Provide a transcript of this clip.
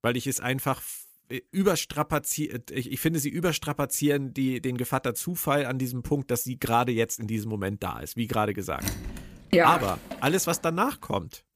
weil ich es einfach. Überstrapaziert, ich, ich finde, sie überstrapazieren die, den Gevatter Zufall an diesem Punkt, dass sie gerade jetzt in diesem Moment da ist, wie gerade gesagt. Ja. Aber alles, was danach kommt,